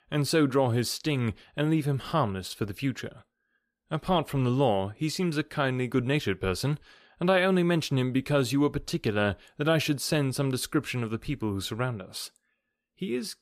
and so draw his sting and leave him harmless for the future. Apart from the law, he seems a kindly, good-natured person and i only mention him because you were particular that i should send some description of the people who surround us he is